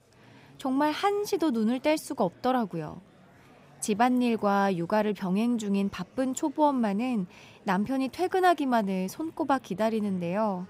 정말 한시도 눈을 뗄 수가 없더라고요. 집안일과 육아를 병행 중인 바쁜 초보 엄마는 남편이 퇴근하기만을 손꼽아 기다리는데요.